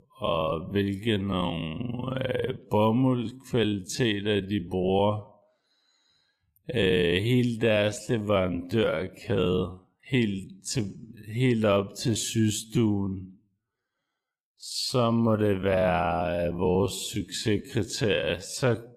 og hvilke nogle øh, bomuldkvaliteter de bruger, øh, hele deres leverandørkæde, helt, til, helt op til sygestuen, så må det være vores succeskriterie. Så